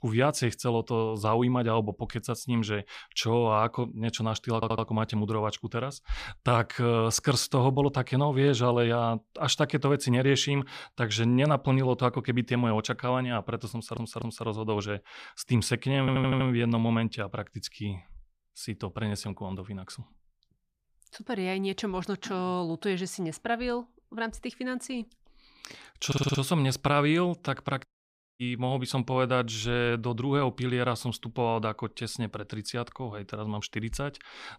viacej chcelo to zaujímať alebo pokecať s ním, že čo a ako niečo na štýl, ako máte mudrovačku teraz, tak skrz toho bolo také, no vieš, ale ja až takéto veci neriešim, takže nenaplnilo to ako keby tie moje očakávania a preto som sa rozhodol, že s tým seknem v jednom momente a prakticky si to prenesiem ku vám do Vinaxu. Super, je aj niečo možno, čo lutuje, že si nespravil v rámci tých financií? Čo som nespravil, tak prakticky mohol by som povedať, že do druhého piliera som vstupoval ako tesne pre 30, hej, teraz mám 40,